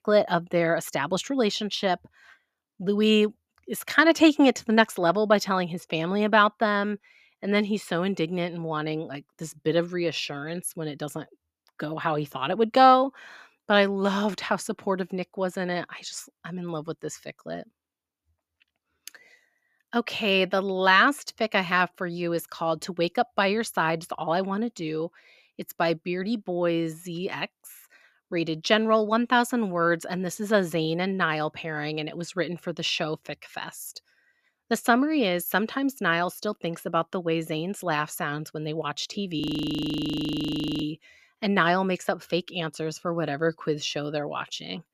of their established relationship. Louis is kind of taking it to the next level by telling his family about them. And then he's so indignant and wanting like this bit of reassurance when it doesn't go how he thought it would go. But I loved how supportive Nick was in it. I just, I'm in love with this ficlet okay the last fic i have for you is called to wake up by your side is all i want to do it's by beardy Boys zx rated general 1000 words and this is a zane and nile pairing and it was written for the show fic fest the summary is sometimes Niall still thinks about the way zane's laugh sounds when they watch tv and Niall makes up fake answers for whatever quiz show they're watching